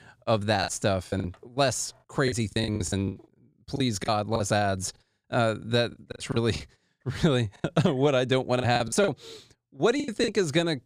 Of that stuff and less crazy things and please God less ads. Uh, that that's really, really what I don't want to have. So, what do you think is gonna?